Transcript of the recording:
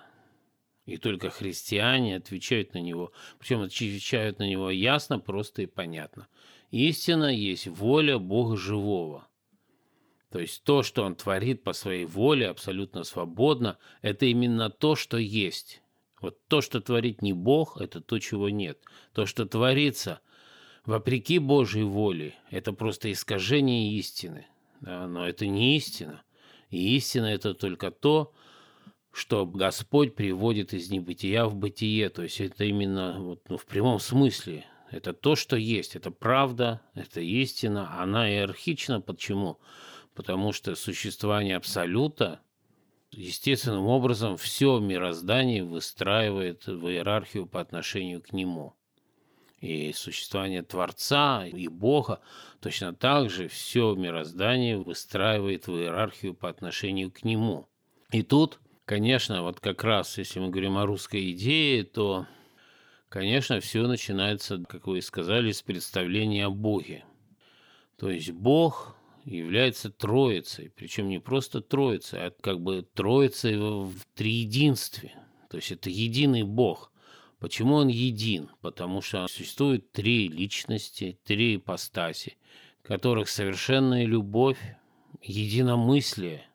и только христиане отвечают на него, причем отвечают на него ясно, просто и понятно. Истина есть воля Бога живого, то есть то, что Он творит по своей воле абсолютно свободно, это именно то, что есть. Вот то, что творит не Бог, это то, чего нет. То, что творится вопреки Божьей воле, это просто искажение истины. Но это не истина. И истина это только то что Господь приводит из небытия в бытие. То есть это именно вот, ну, в прямом смысле. Это то, что есть. Это правда, это истина. Она иерархична. Почему? Потому что существование Абсолюта естественным образом все мироздание выстраивает в иерархию по отношению к нему. И существование Творца и Бога точно так же все мироздание выстраивает в иерархию по отношению к нему. И тут... Конечно, вот как раз, если мы говорим о русской идее, то, конечно, все начинается, как вы сказали, с представления о Боге. То есть Бог является Троицей, причем не просто Троицей, а как бы Троицей в триединстве. То есть это единый Бог. Почему он един? Потому что существует три личности, три ипостаси, в которых совершенная любовь, единомыслие,